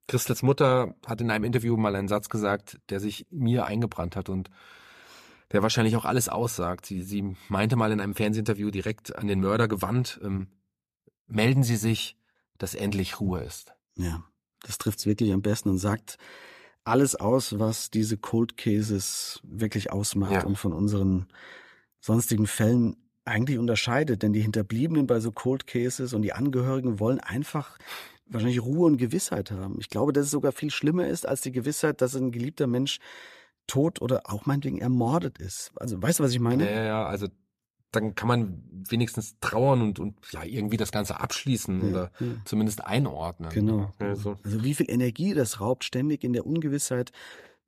Christels Mutter hat in einem Interview mal einen Satz gesagt, der sich mir eingebrannt hat und der wahrscheinlich auch alles aussagt. Sie, sie meinte mal in einem Fernsehinterview direkt an den Mörder gewandt, ähm, melden Sie sich, dass endlich Ruhe ist. Ja, das trifft es wirklich am besten und sagt alles aus, was diese Cold Cases wirklich ausmacht ja. und von unseren sonstigen Fällen eigentlich unterscheidet. Denn die Hinterbliebenen bei so Cold Cases und die Angehörigen wollen einfach wahrscheinlich Ruhe und Gewissheit haben. Ich glaube, dass es sogar viel schlimmer ist, als die Gewissheit, dass ein geliebter Mensch tot oder auch meinetwegen ermordet ist. Also, weißt du, was ich meine? Ja, ja, ja also dann kann man wenigstens trauern und, und ja, irgendwie das Ganze abschließen oder ja, ja. zumindest einordnen. Genau. Ja, also. also, wie viel Energie das raubt, ständig in der Ungewissheit